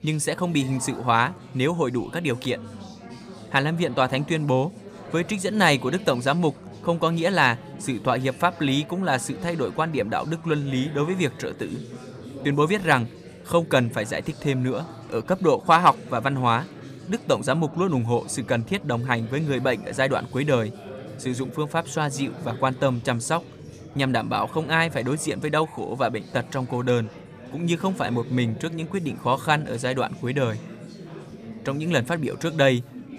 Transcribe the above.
nhưng sẽ không bị hình sự hóa nếu hội đủ các điều kiện. Hàn lâm viện tòa thánh tuyên bố, với trích dẫn này của Đức Tổng giám mục, không có nghĩa là sự thỏa hiệp pháp lý cũng là sự thay đổi quan điểm đạo đức luân lý đối với việc trợ tử. Tuyên bố viết rằng, không cần phải giải thích thêm nữa, ở cấp độ khoa học và văn hóa, Đức Tổng giám mục luôn ủng hộ sự cần thiết đồng hành với người bệnh ở giai đoạn cuối đời, sử dụng phương pháp xoa dịu và quan tâm chăm sóc nhằm đảm bảo không ai phải đối diện với đau khổ và bệnh tật trong cô đơn cũng như không phải một mình trước những quyết định khó khăn ở giai đoạn cuối đời. Trong những lần phát biểu trước đây,